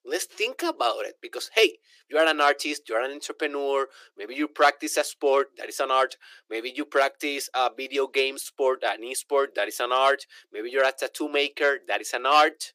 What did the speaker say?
let's think about it because hey you are an artist you are an entrepreneur maybe you practice a sport that is an art maybe you practice a video game sport an e-sport that is an art maybe you're a tattoo maker that is an art